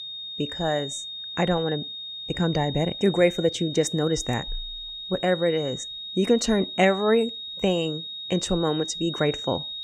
because I don't want to become diabetic. You're grateful that you just noticed that. Whatever it is. You can turn everything into a moment to be grateful.